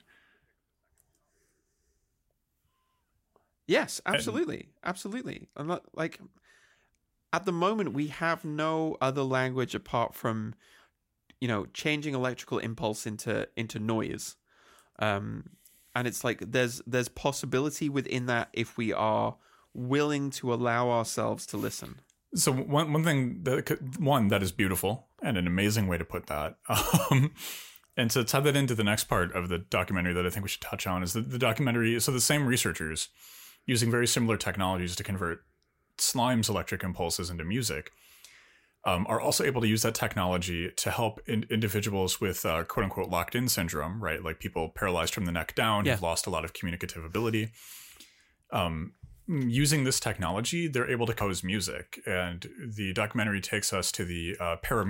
Yes, absolutely, and absolutely. And like, at the moment, we have no other language apart from, you know, changing electrical impulse into into noise. Um, and it's like there's there's possibility within that if we are willing to allow ourselves to listen. So one one thing that one that is beautiful and an amazing way to put that, um, and so to tie that into the next part of the documentary that I think we should touch on is that the documentary. So the same researchers using very similar technologies to convert slimes electric impulses into music um, are also able to use that technology to help in, individuals with uh, quote unquote locked in syndrome, right? Like people paralyzed from the neck down, yeah. have lost a lot of communicative ability. Um, Using this technology, they're able to compose music. And the documentary takes us to the uh,